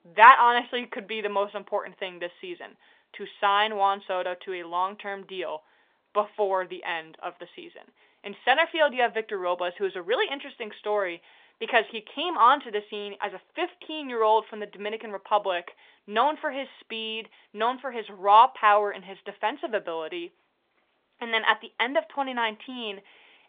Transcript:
That honestly could be the most important thing this season. To sign Juan Soto to a long term deal before the end of the season. In center field, you have Victor Robles, who is a really interesting story because he came onto the scene as a 15 year old from the Dominican Republic, known for his speed, known for his raw power, and his defensive ability. And then at the end of 2019